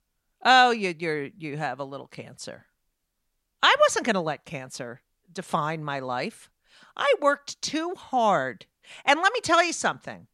Oh, you you you have a little cancer. I wasn't going to let cancer define my life. I worked too hard. And let me tell you something.